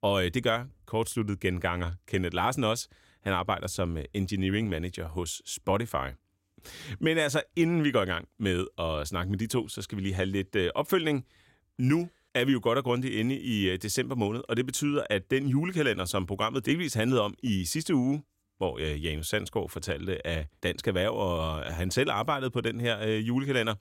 Og øh, det gør kortsluttet genganger Kenneth Larsen også. Han arbejder som øh, engineering manager hos Spotify. Men altså, inden vi går i gang med at snakke med de to, så skal vi lige have lidt øh, opfølgning. Nu er vi jo godt og grundigt inde i øh, december måned. Og det betyder, at den julekalender, som programmet delvis handlede om i sidste uge, hvor Janus Sandsgaard fortalte af Dansk Erhverv, og han selv arbejdede på den her julekalender.